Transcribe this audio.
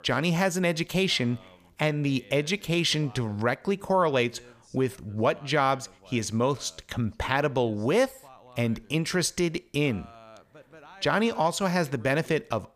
Johnny has an education, and the education directly correlates with what jobs he is most compatible with and interested in. Johnny also has the benefit of